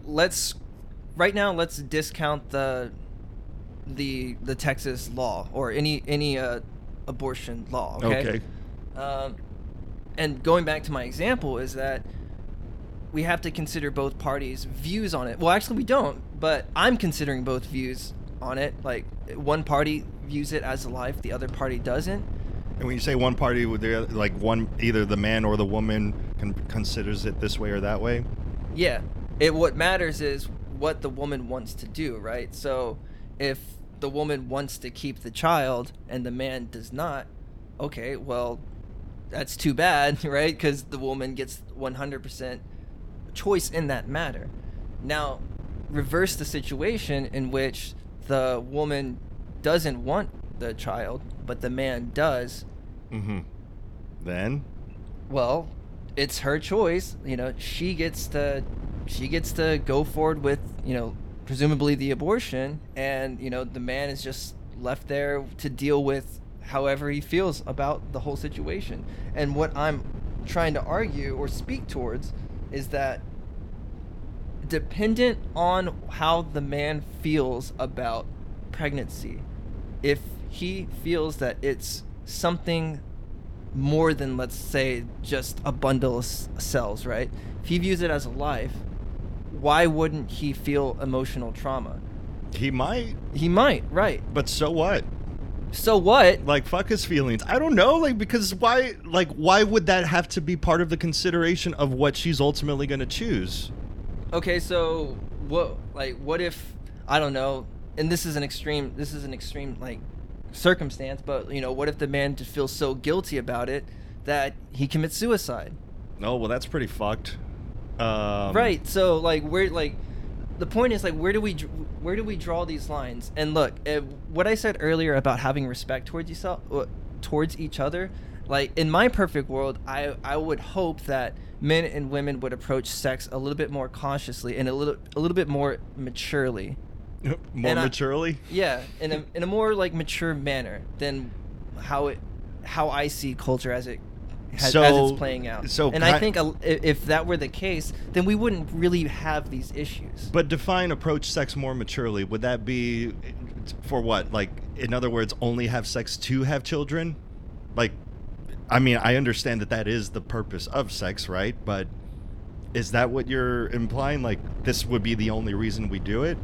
let's. Right now, let's discount the, the the Texas law or any any uh, abortion law. Okay. okay. Um, uh, and going back to my example is that we have to consider both parties' views on it. Well, actually, we don't. But I'm considering both views on it. Like one party views it as a life, the other party doesn't. And when you say one party with they like one either the man or the woman can considers it this way or that way. Yeah. It what matters is what the woman wants to do, right? So if the woman wants to keep the child and the man does not, okay, well that's too bad, right? Cuz the woman gets 100% choice in that matter. Now reverse the situation in which the woman doesn't want the child but the man does mm-hmm. then well it's her choice you know she gets to she gets to go forward with you know presumably the abortion and you know the man is just left there to deal with however he feels about the whole situation and what i'm trying to argue or speak towards is that dependent on how the man feels about pregnancy if he feels that it's something more than let's say just a bundle of s- cells right if he views it as a life why wouldn't he feel emotional trauma he might he might right but so what so what like fuck his feelings i don't know like because why like why would that have to be part of the consideration of what she's ultimately going to choose okay so what like what if i don't know and this is an extreme this is an extreme like Circumstance, but you know, what if the man just feels so guilty about it that he commits suicide? Oh well, that's pretty fucked, um, right? So, like, where, like, the point is, like, where do we, where do we draw these lines? And look, if, what I said earlier about having respect towards yourself, towards each other, like in my perfect world, I, I would hope that men and women would approach sex a little bit more consciously and a little, a little bit more maturely. more and maturely I, yeah in a, in a more like mature manner than how it how i see culture as it has, so, as it's playing out so and i think a, if that were the case then we wouldn't really have these issues but define approach sex more maturely would that be for what like in other words only have sex to have children like i mean i understand that that is the purpose of sex right but is that what you're implying like this would be the only reason we do it